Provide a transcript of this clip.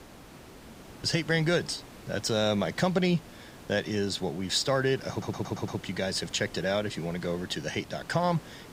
Hate brand goods. That's uh, my company. That is what we've started. I hope you guys have checked it out. If you want to go over to the hate.com.